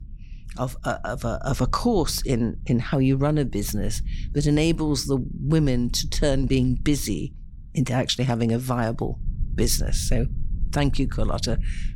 of, of, a, of a course in, in how you run a business that enables the women to turn being busy into actually having a viable business. So, thank you, Colotta,